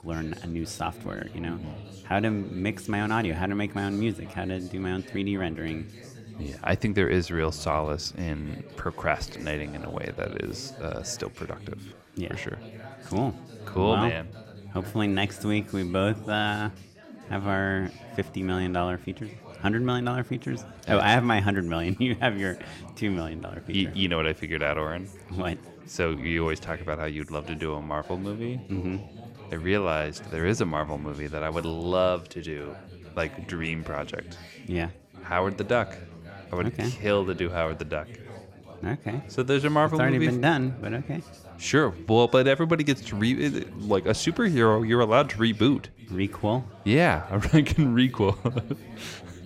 learn a new software. You know, mm-hmm. how to mix my own audio, how to make my own music, how to do my own three D rendering. Yeah, I think there is real solace in procrastinating in a way that is uh, still productive. Yeah, for sure. Cool, cool well, man. Hopefully, next week we both uh, have our $50 million features, $100 million features. Oh, I have my $100 million. You have your $2 million feature. Y- you know what I figured out, Oren? What? So, you always talk about how you'd love to do a Marvel movie. Mm-hmm. I realized there is a Marvel movie that I would love to do, like Dream Project. Yeah. Howard the Duck. I would okay. kill to do Howard the Duck. Okay. So, there's a Marvel movie. It's already movie been f- done, but okay. Sure. Well, but everybody gets to re Like a superhero, you're allowed to reboot. Requel. Yeah, I can requel.